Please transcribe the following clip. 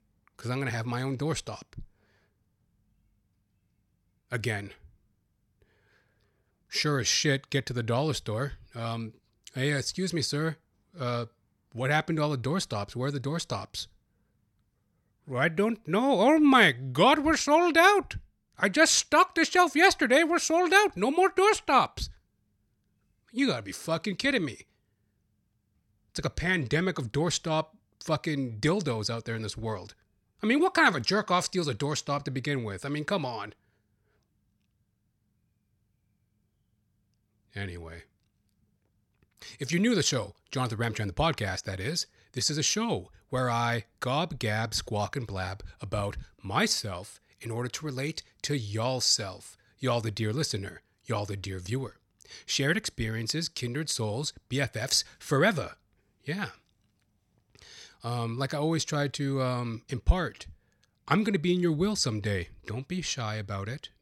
I'm going to have my own doorstop. Again. Sure as shit, get to the dollar store. Um, hey, excuse me, sir. Uh, what happened to all the doorstops? Where are the doorstops? I don't know. Oh my God, we're sold out. I just stocked the shelf yesterday. We're sold out. No more doorstops. You gotta be fucking kidding me. It's like a pandemic of doorstop fucking dildos out there in this world. I mean, what kind of a jerk-off steals a doorstop to begin with? I mean, come on. Anyway. If you knew the show, Jonathan Ramchand, the podcast, that is, this is a show where I gob, gab, squawk, and blab about myself... In order to relate to y'all self, y'all the dear listener, y'all the dear viewer. Shared experiences, kindred souls, BFFs, forever. Yeah. Um, like I always try to um, impart, I'm gonna be in your will someday. Don't be shy about it.